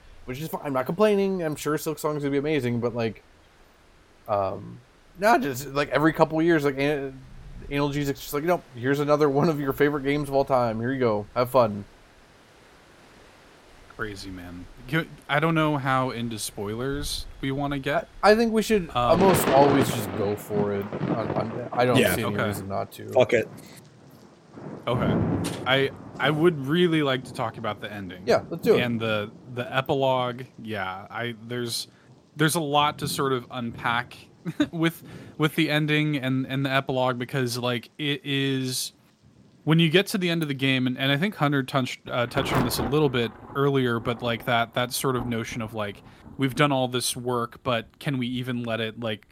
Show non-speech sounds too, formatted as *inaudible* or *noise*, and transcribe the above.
which is fine. i'm not complaining i'm sure silk songs would be amazing but like um not just like every couple years like and, it's just like you nope know, here's another one of your favorite games of all time here you go have fun crazy man i don't know how into spoilers we want to get i think we should um, almost always just go for it i don't yeah. see any okay. reason not to it. Okay. okay i i would really like to talk about the ending yeah let's do it and the the epilogue yeah i there's there's a lot to sort of unpack *laughs* with, with the ending and and the epilogue because like it is, when you get to the end of the game and, and I think Hunter touched uh, touched on this a little bit earlier but like that that sort of notion of like we've done all this work but can we even let it like